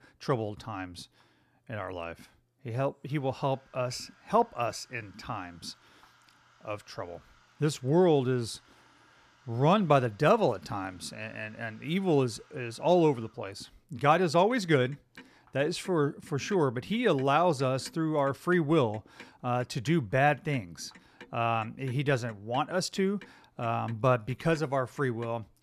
troubled times in our life. He help, He will help us. Help us in times of trouble. This world is run by the devil at times, and, and, and evil is is all over the place. God is always good. That is for for sure. But he allows us through our free will uh, to do bad things. Um, he doesn't want us to, um, but because of our free will